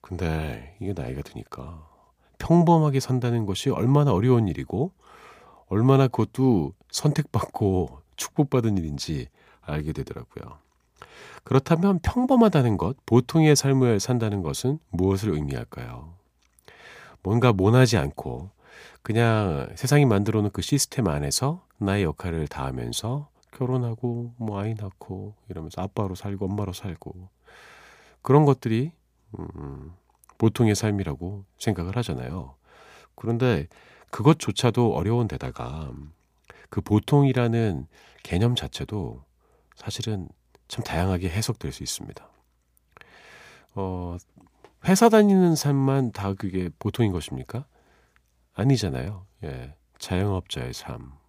근데 이게 나이가 드니까. 평범하게 산다는 것이 얼마나 어려운 일이고 얼마나 그것도 선택받고 축복받은 일인지 알게 되더라고요. 그렇다면 평범하다는 것, 보통의 삶을 산다는 것은 무엇을 의미할까요? 뭔가 못하지 않고 그냥 세상이 만들어놓은 그 시스템 안에서 나의 역할을 다하면서 결혼하고 뭐 아이 낳고 이러면서 아빠로 살고 엄마로 살고 그런 것들이. 음 보통의 삶이라고 생각을 하잖아요. 그런데 그것조차도 어려운 데다가 그 보통이라는 개념 자체도 사실은 참 다양하게 해석될 수 있습니다. 어, 회사 다니는 삶만 다 그게 보통인 것입니까? 아니잖아요. 예, 자영업자의 삶,